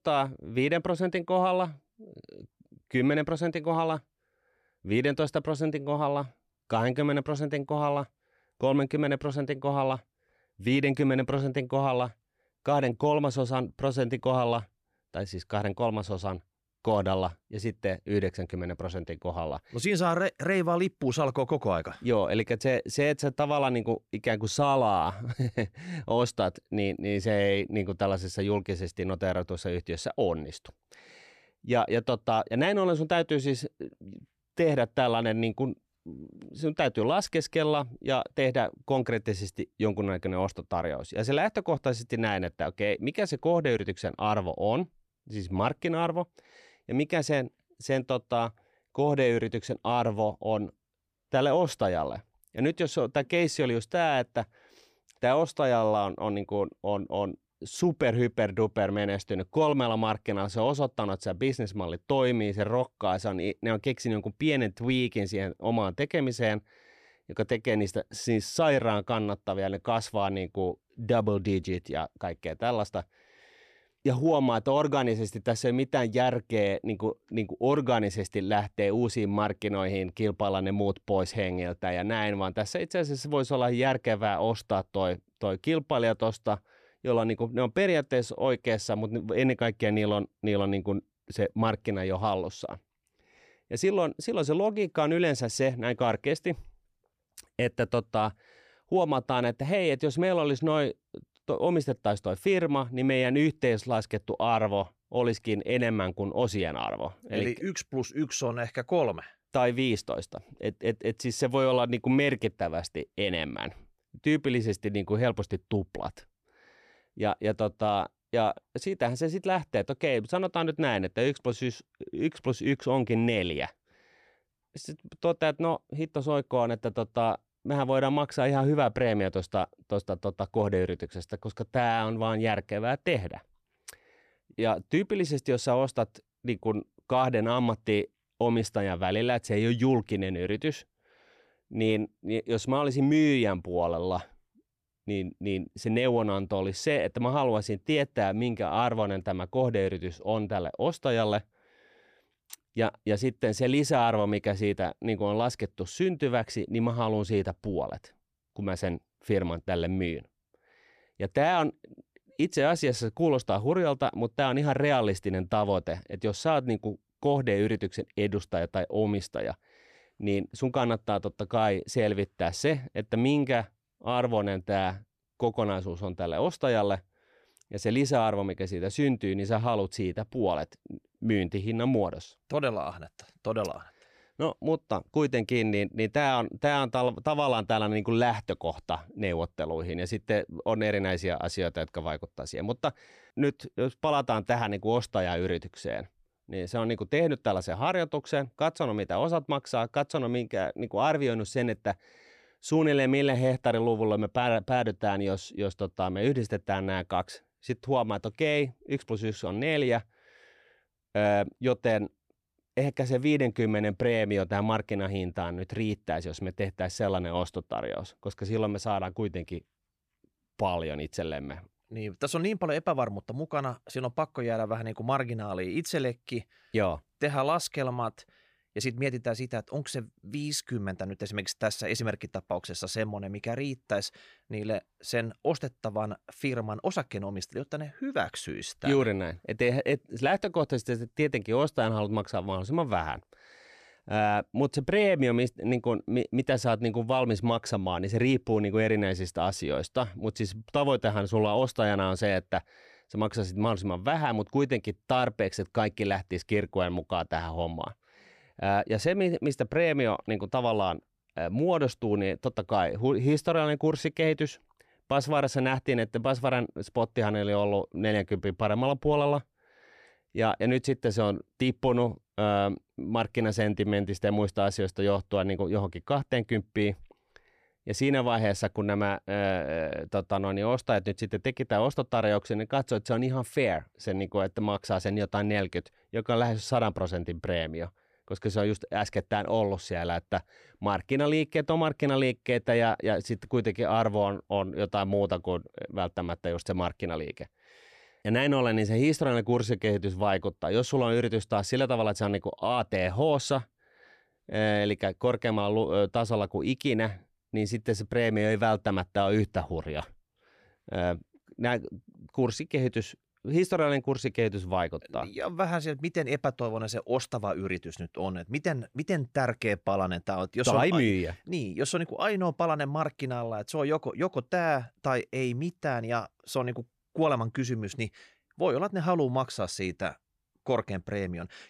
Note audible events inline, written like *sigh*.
5 prosentin kohdalla, 10 prosentin kohdalla, 15 prosentin kohdalla, 20 prosentin kohdalla, 30 prosentin kohdalla, 50 prosentin kohdalla kahden kolmasosan prosentin tai siis kahden kolmasosan kohdalla ja sitten 90 prosentin kohdalla. No siinä saa re, reivaa lippuun koko aika. Joo, eli se, se että sä tavallaan niin kuin ikään kuin salaa *höö* ostat, niin, niin, se ei niin kuin tällaisessa julkisesti noteeratuissa yhtiössä onnistu. Ja, ja, tota, ja, näin ollen sun täytyy siis tehdä tällainen niin kuin sinun täytyy laskeskella ja tehdä konkreettisesti jonkunnäköinen ostotarjous. Ja se lähtökohtaisesti näin, että okay, mikä se kohdeyrityksen arvo on, siis markkinarvo, ja mikä sen, sen tota kohdeyrityksen arvo on tälle ostajalle. Ja nyt jos tämä keissi oli just tämä, että tämä ostajalla on, on, niin kuin, on, on Super, hyper, duper menestynyt. Kolmella markkinalla se on osoittanut, että se bisnesmalli toimii, se rohkaisee. Ne on keksinyt pienen tweakin siihen omaan tekemiseen, joka tekee niistä siis sairaan kannattavia. Ne kasvaa niin double-digit ja kaikkea tällaista. Ja huomaa, että organisesti tässä ei mitään järkeä, niin kuin, niin kuin organisesti lähtee uusiin markkinoihin, kilpailla ne muut pois hengiltä ja näin, vaan tässä itse asiassa voisi olla järkevää ostaa toi, toi kilpailija tosta. Niin kuin, ne on periaatteessa oikeassa, mutta ennen kaikkea niillä on, niillä on niin kuin se markkina jo hallussaan. Ja silloin, silloin se logiikka on yleensä se näin karkeasti, että tota, huomataan, että hei, että jos meillä olisi noin to, omistettaisiin tuo firma, niin meidän yhteislaskettu arvo olisikin enemmän kuin osien arvo. Eli 1 plus 1 on ehkä 3. Tai 15. Et, et, et siis se voi olla niin merkittävästi enemmän. Tyypillisesti niin helposti tuplat. Ja, ja, tota, ja siitähän se sitten lähtee, että okei, sanotaan nyt näin, että 1 plus 1, 1, plus 1 onkin neljä. Sitten totta, että no, hitto soikoon, että tota, mehän voidaan maksaa ihan hyvää preemia tuosta tosta, tota kohdeyrityksestä, koska tämä on vaan järkevää tehdä. Ja tyypillisesti, jos sä ostat niin kun kahden ammattiomistajan välillä, että se ei ole julkinen yritys, niin jos mä olisin myyjän puolella, niin, niin se neuvonanto oli se, että mä haluaisin tietää, minkä arvoinen tämä kohdeyritys on tälle ostajalle, ja, ja sitten se lisäarvo, mikä siitä niin on laskettu syntyväksi, niin mä haluan siitä puolet, kun mä sen firman tälle myyn. Ja tämä on itse asiassa kuulostaa hurjalta, mutta tämä on ihan realistinen tavoite, että jos sä oot niin kohdeyrityksen edustaja tai omistaja, niin sun kannattaa totta kai selvittää se, että minkä, arvoinen tämä kokonaisuus on tälle ostajalle ja se lisäarvo, mikä siitä syntyy, niin sä haluat siitä puolet myyntihinnan muodossa. Todella ahnetta, todella ahdettav. No, mutta kuitenkin niin, niin tämä, on, tämä on tavallaan tällainen niin kuin lähtökohta neuvotteluihin ja sitten on erinäisiä asioita, jotka vaikuttavat siihen. Mutta nyt, jos palataan tähän niin kuin ostajayritykseen, niin se on niin kuin tehnyt tällaisen harjoituksen, katsonut, mitä osat maksaa, katsonut, minkä niin kuin arvioinut sen, että suunnilleen millä hehtari luvulla me päädytään, jos, jos tota, me yhdistetään nämä kaksi. Sitten huomaa, että okei, 1 plus 1 on 4, öö, joten ehkä se 50 preemio tähän markkinahintaan nyt riittäisi, jos me tehtäisiin sellainen ostotarjous, koska silloin me saadaan kuitenkin paljon itsellemme. Niin, tässä on niin paljon epävarmuutta mukana, silloin on pakko jäädä vähän niin kuin marginaaliin itsellekin, Joo. tehdä laskelmat, ja sitten mietitään sitä, että onko se 50 nyt esimerkiksi tässä esimerkkitapauksessa semmoinen, mikä riittäisi niille sen ostettavan firman osakkeenomistajille, että ne hyväksyisivät Juuri näin. Et, et, lähtökohtaisesti et tietenkin ostajan haluat maksaa mahdollisimman vähän. Mutta se preemio, niinku, mitä sä oot niinku, valmis maksamaan, niin se riippuu niinku, erinäisistä asioista. Mutta siis tavoitehan sulla ostajana on se, että sä maksaisit mahdollisimman vähän, mutta kuitenkin tarpeeksi, että kaikki lähtisi kirkkojen mukaan tähän hommaan. Ja se, mistä preemio niin kuin tavallaan äh, muodostuu, niin totta kai hu- historiallinen kurssikehitys. Pasvarassa nähtiin, että Pasvaran spottihan oli ollut 40 paremmalla puolella ja, ja nyt sitten se on tippunut äh, markkinasentimentistä ja muista asioista johtua niin kuin johonkin 20 ja siinä vaiheessa, kun nämä äh, tota noin, ostajat nyt sitten tekivät tämän ostotarjouksen, niin katso, että se on ihan fair, se, niin kuin, että maksaa sen jotain 40, joka on lähes 100 prosentin preemio koska se on just äskettäin ollut siellä, että markkinaliikkeet on markkinaliikkeitä ja, ja sitten kuitenkin arvo on, on, jotain muuta kuin välttämättä just se markkinaliike. Ja näin ollen, niin se historiallinen kurssikehitys vaikuttaa. Jos sulla on yritys taas sillä tavalla, että se on niin ath eli korkeammalla tasolla kuin ikinä, niin sitten se preemio ei välttämättä ole yhtä hurja. Nämä kurssikehitys historiallinen kurssikehitys vaikuttaa. Ja vähän se, miten epätoivona se ostava yritys nyt on, että miten, miten tärkeä palanen tämä on. Tai myyjä. Niin, jos on niin kuin ainoa palanen markkinalla, että se on joko, joko tämä tai ei mitään ja se on niin kuin kuoleman kysymys, niin voi olla, että ne haluavat maksaa siitä korkean preemion.